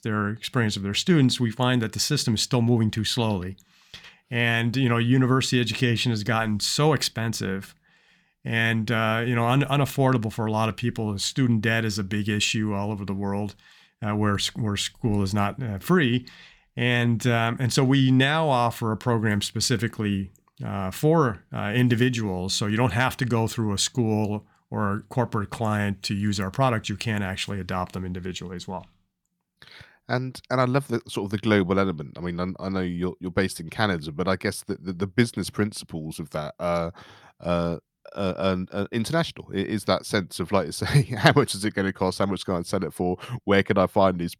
their experience of their students. We find that the system is still moving too slowly and you know university education has gotten so expensive and uh, you know unaffordable for a lot of people student debt is a big issue all over the world uh, where, where school is not uh, free and um, and so we now offer a program specifically uh, for uh, individuals so you don't have to go through a school or a corporate client to use our product you can actually adopt them individually as well and, and I love the sort of the global element. I mean, I, I know you're, you're based in Canada, but I guess the, the, the business principles of that are uh, uh, and, uh, international. It is that sense of like say, how much is it gonna cost? How much can I sell it for? Where can I find these